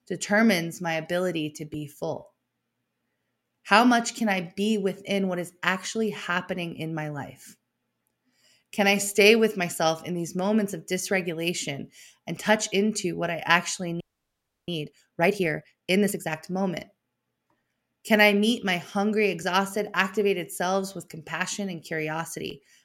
determines my ability to be full. How much can I be within what is actually happening in my life? Can I stay with myself in these moments of dysregulation and touch into what I actually need right here in this exact moment? Can I meet my hungry, exhausted, activated selves with compassion and curiosity,